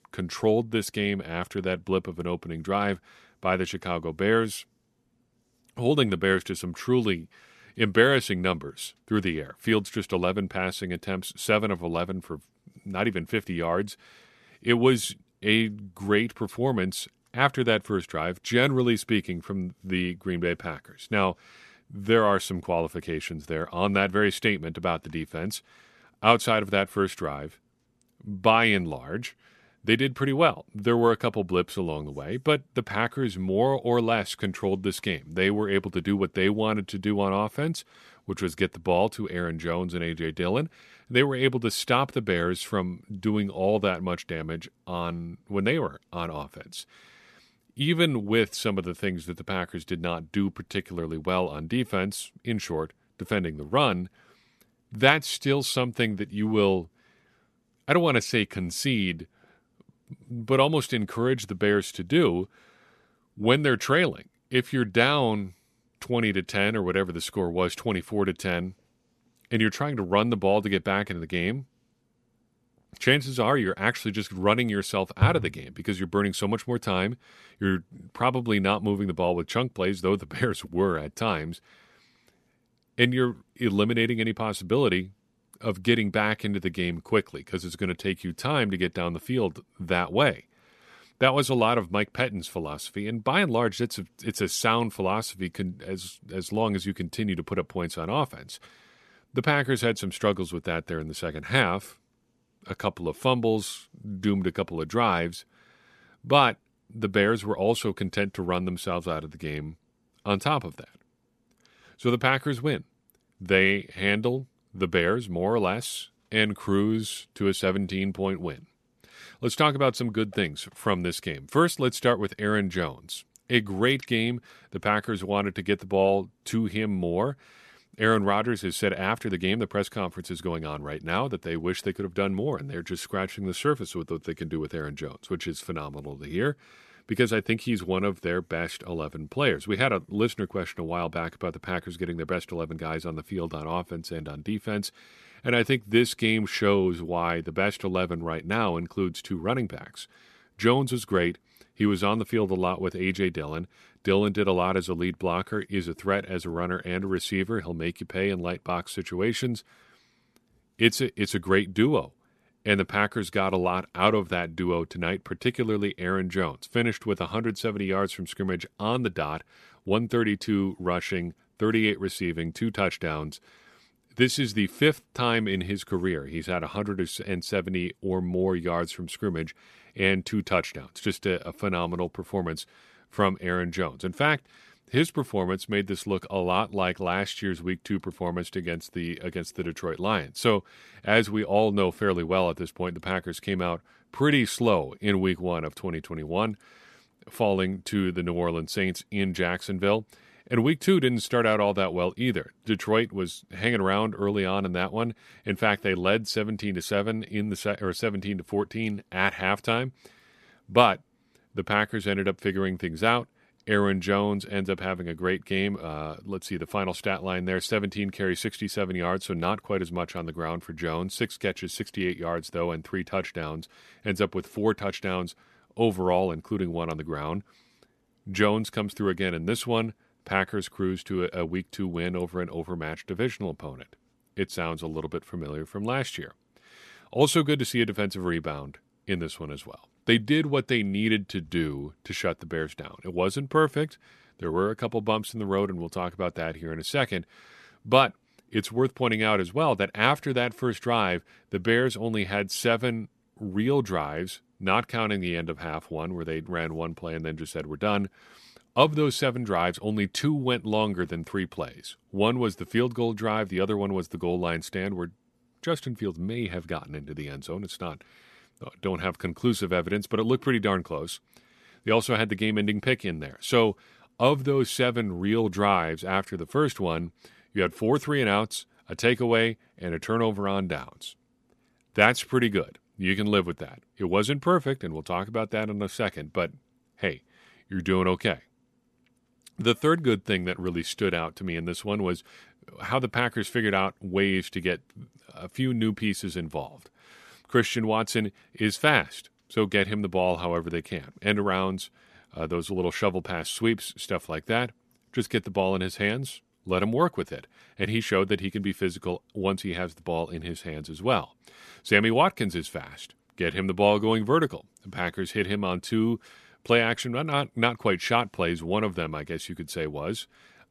controlled this game after that blip of an opening drive by the chicago bears holding the bears to some truly embarrassing numbers through the air fields just 11 passing attempts 7 of 11 for not even 50 yards it was a great performance after that first drive generally speaking from the green bay packers now there are some qualifications there on that very statement about the defense. Outside of that first drive, by and large, they did pretty well. There were a couple blips along the way, but the Packers more or less controlled this game. They were able to do what they wanted to do on offense, which was get the ball to Aaron Jones and AJ Dillon. They were able to stop the Bears from doing all that much damage on when they were on offense. Even with some of the things that the Packers did not do particularly well on defense, in short, defending the run, that's still something that you will, I don't want to say concede, but almost encourage the Bears to do when they're trailing. If you're down 20 to 10, or whatever the score was, 24 to 10, and you're trying to run the ball to get back into the game, chances are you're actually just running yourself out of the game because you're burning so much more time you're probably not moving the ball with chunk plays though the bears were at times and you're eliminating any possibility of getting back into the game quickly because it's going to take you time to get down the field that way that was a lot of mike petton's philosophy and by and large it's a, it's a sound philosophy as, as long as you continue to put up points on offense the packers had some struggles with that there in the second half a couple of fumbles, doomed a couple of drives, but the Bears were also content to run themselves out of the game on top of that. So the Packers win. They handle the Bears more or less and cruise to a 17 point win. Let's talk about some good things from this game. First, let's start with Aaron Jones. A great game. The Packers wanted to get the ball to him more. Aaron Rodgers has said after the game, the press conference is going on right now, that they wish they could have done more, and they're just scratching the surface with what they can do with Aaron Jones, which is phenomenal to hear because I think he's one of their best 11 players. We had a listener question a while back about the Packers getting their best 11 guys on the field on offense and on defense, and I think this game shows why the best 11 right now includes two running backs. Jones is great he was on the field a lot with aj dillon dillon did a lot as a lead blocker is a threat as a runner and a receiver he'll make you pay in light box situations it's a, it's a great duo and the packers got a lot out of that duo tonight particularly aaron jones finished with 170 yards from scrimmage on the dot 132 rushing 38 receiving two touchdowns this is the fifth time in his career he's had 170 or more yards from scrimmage and two touchdowns. Just a, a phenomenal performance from Aaron Jones. In fact, his performance made this look a lot like last year's week two performance against the, against the Detroit Lions. So, as we all know fairly well at this point, the Packers came out pretty slow in week one of 2021, falling to the New Orleans Saints in Jacksonville. And week two didn't start out all that well either. Detroit was hanging around early on in that one. In fact, they led seventeen to seven in the or seventeen to fourteen at halftime. But the Packers ended up figuring things out. Aaron Jones ends up having a great game. Uh, let's see the final stat line there: seventeen carries, sixty-seven yards. So not quite as much on the ground for Jones. Six catches, sixty-eight yards though, and three touchdowns. Ends up with four touchdowns overall, including one on the ground. Jones comes through again in this one. Packers cruise to a week two win over an overmatched divisional opponent. It sounds a little bit familiar from last year. Also, good to see a defensive rebound in this one as well. They did what they needed to do to shut the Bears down. It wasn't perfect. There were a couple bumps in the road, and we'll talk about that here in a second. But it's worth pointing out as well that after that first drive, the Bears only had seven real drives, not counting the end of half one, where they ran one play and then just said, We're done. Of those seven drives, only two went longer than three plays. One was the field goal drive. The other one was the goal line stand where Justin Fields may have gotten into the end zone. It's not, don't have conclusive evidence, but it looked pretty darn close. They also had the game ending pick in there. So of those seven real drives after the first one, you had four three and outs, a takeaway, and a turnover on downs. That's pretty good. You can live with that. It wasn't perfect, and we'll talk about that in a second, but hey, you're doing okay. The third good thing that really stood out to me in this one was how the Packers figured out ways to get a few new pieces involved. Christian Watson is fast, so get him the ball however they can. End arounds, uh, those little shovel pass sweeps, stuff like that. Just get the ball in his hands, let him work with it. And he showed that he can be physical once he has the ball in his hands as well. Sammy Watkins is fast, get him the ball going vertical. The Packers hit him on two. Play action, not, not not quite shot plays. One of them, I guess you could say, was,